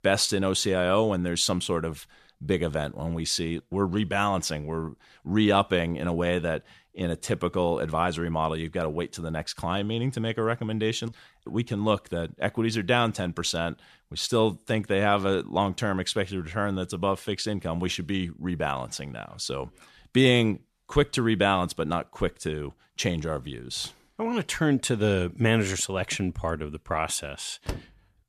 best in OCIO when there's some sort of Big event when we see we're rebalancing, we're re upping in a way that in a typical advisory model, you've got to wait to the next client meeting to make a recommendation. We can look that equities are down 10%. We still think they have a long term expected return that's above fixed income. We should be rebalancing now. So being quick to rebalance, but not quick to change our views. I want to turn to the manager selection part of the process.